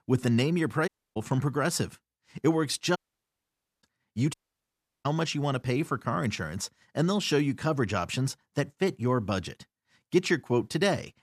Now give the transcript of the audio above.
with the Name Your Price tool from Progressive. It works just You how much you want to pay for car insurance, and they'll show you coverage options that fit your budget. Get your quote today